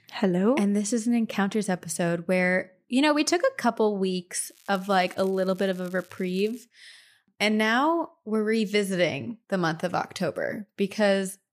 Hello. And this is an encounters episode where, you know, we took a couple weeks of like a little bit of a reprieve. And now we're revisiting the month of October because,